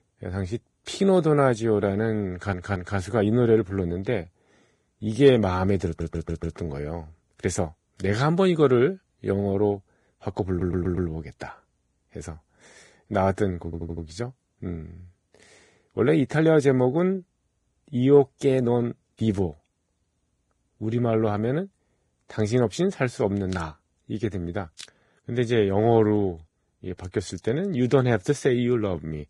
당시 피노도나지오라는 가수가 이 노래를 불렀는데 이게 마음에 들었던 거예요 그래서 내가 한번 이거를 영어로 바꿔 불러 보겠다 해서 나왔던 곡이죠 음. 원래 이탈리아 제목은 Io che non vivo 우리말로 하면 은 당신 없인 살수 없는 나 이게 됩니다 근데 이제 영어로 예, 바뀌었을 때는 You Don't Have To Say You Love Me